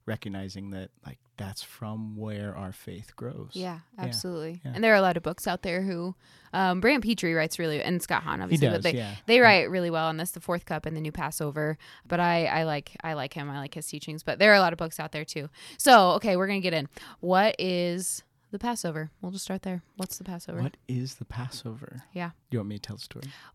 Recognizing that, like, that's from where our faith grows. Yeah, absolutely. Yeah. And there are a lot of books out there who, um, Bram Petrie writes really, and Scott Hahn obviously, he does, but they, yeah. they write really well on this, the fourth cup and the new Passover. But I, I like, I like him, I like his teachings. But there are a lot of books out there too. So, okay, we're gonna get in. What is, the Passover we'll just start there what's the Passover what is the Passover yeah you want me to tell the story